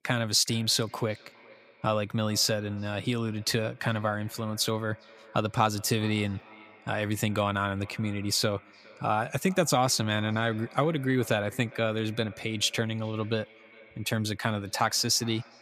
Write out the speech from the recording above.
kind of esteem so quick, uh, like Millie said. And uh, he alluded to kind of our influence over uh, the positivity and uh, everything going on in the community. So uh, I think that's awesome, man. And I, agree, I would agree with that. I think uh, there's been a page turning a little bit in terms of kind of the toxicity